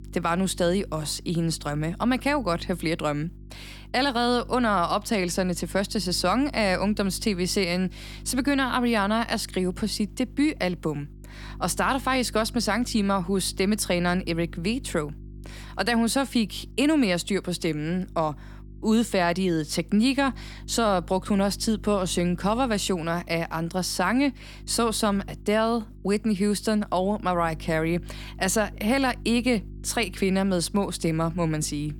det var nu stadig også i hendes drømme, og man kan jo godt have flere drømme. Allerede under optagelserne til første sæson af Ungdomstv-serien, så begynder Ariana at skrive på sit debutalbum, og starter faktisk også med sangtimer hos stemmetræneren Erik Vetro. Og da hun så fik endnu mere styr på stemmen og udfærdigede teknikker, så brugte hun også tid på at synge coverversioner af andre sange, såsom Adele, Whitney Houston og Mariah Carey. Altså heller ikke tre kvinder med små stemmer, må man sige.